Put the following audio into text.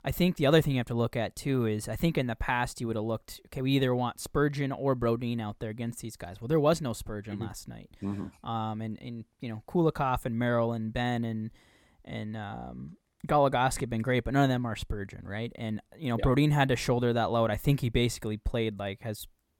I think the other thing you have to look at too is I think in the past you would have looked okay. We either want Spurgeon or Brodine out there against these guys. Well, there was no Spurgeon mm-hmm. last night, mm-hmm. um, and in you know Kulikov and Merrill and Ben and and. Um, Goligoski have been great, but none of them are Spurgeon, right? And, you know, yep. Brodine had to shoulder that load. I think he basically played like has